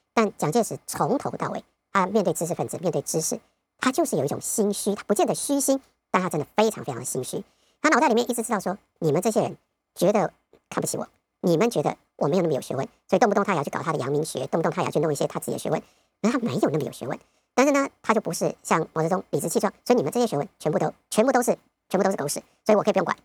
但蒋介石从头到尾，他面对知识分子，面对知识，他就是有一种心虚。他不见得虚心，但他真的非常非常的心虚。他脑袋里面一直知道说，你们这些人觉得看不起我。你们觉得我没有那么有学问，所以动不动他也要去搞他的阳明学，动不动他也要去弄一些他自己的学问，而他没有那么有学问，但是呢，他就不是像毛泽东理直气壮，所以你们这些学问全部都全部都是全部都是狗屎，所以我可以不用管